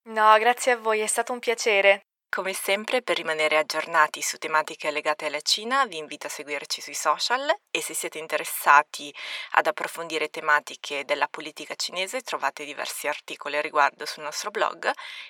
No, grazie a voi, è stato un piacere. Come sempre, per rimanere aggiornati su tematiche legate alla Cina, vi invito a seguirci sui social e se siete interessati ad approfondire tematiche della politica cinese trovate diversi articoli al riguardo sul nostro blog